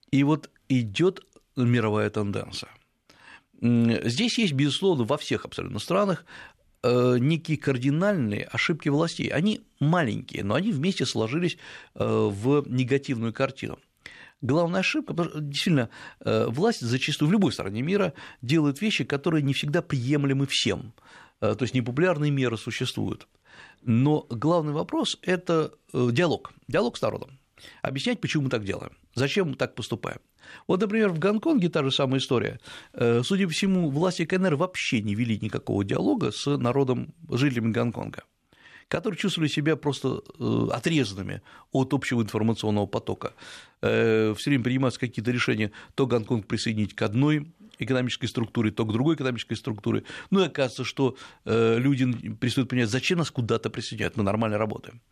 И вот идет мировая тенденция. Здесь есть, безусловно, во всех абсолютно странах некие кардинальные ошибки властей. Они маленькие, но они вместе сложились в негативную картину. Главная ошибка, потому что действительно, власть зачастую в любой стороне мира делает вещи, которые не всегда приемлемы всем. То есть непопулярные меры существуют. Но главный вопрос ⁇ это диалог. Диалог с народом. Объяснять, почему мы так делаем. Зачем мы так поступаем? Вот, например, в Гонконге та же самая история. Судя по всему, власти КНР вообще не вели никакого диалога с народом, жителями Гонконга которые чувствовали себя просто отрезанными от общего информационного потока. Все время принимаются какие-то решения, то Гонконг присоединить к одной экономической структуре, то к другой экономической структуре. Ну и оказывается, что люди присутствуют понять, зачем нас куда-то присоединяют, мы нормально работаем.